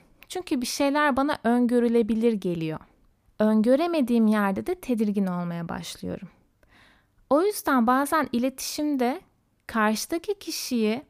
Çünkü bir şeyler bana öngörülebilir geliyor. Öngöremediğim yerde de tedirgin olmaya başlıyorum. O yüzden bazen iletişimde karşıdaki kişiyi